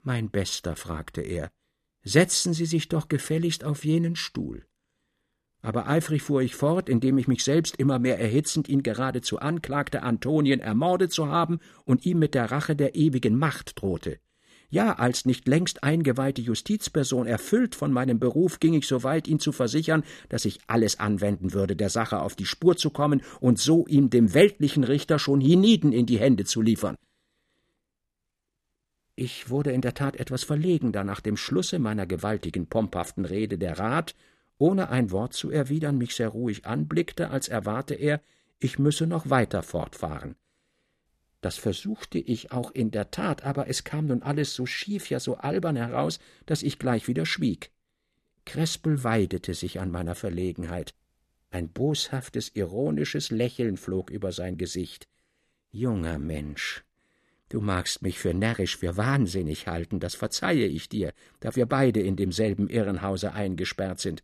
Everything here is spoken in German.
mein Bester, fragte er, setzen Sie sich doch gefälligst auf jenen Stuhl. Aber eifrig fuhr ich fort, indem ich mich selbst immer mehr erhitzend ihn geradezu anklagte, Antonien ermordet zu haben und ihm mit der Rache der ewigen Macht drohte. Ja, als nicht längst eingeweihte Justizperson erfüllt von meinem Beruf, ging ich so weit, ihn zu versichern, daß ich alles anwenden würde, der Sache auf die Spur zu kommen und so ihm dem weltlichen Richter schon hienieden in die Hände zu liefern. Ich wurde in der Tat etwas verlegen, da nach dem Schlusse meiner gewaltigen, pomphaften Rede der Rat, ohne ein Wort zu erwidern, mich sehr ruhig anblickte, als erwarte er, ich müsse noch weiter fortfahren. Das versuchte ich auch in der Tat, aber es kam nun alles so schief, ja so albern heraus, daß ich gleich wieder schwieg. Krespel weidete sich an meiner Verlegenheit. Ein boshaftes, ironisches Lächeln flog über sein Gesicht. »Junger Mensch, du magst mich für närrisch, für wahnsinnig halten, das verzeihe ich dir, da wir beide in demselben Irrenhause eingesperrt sind,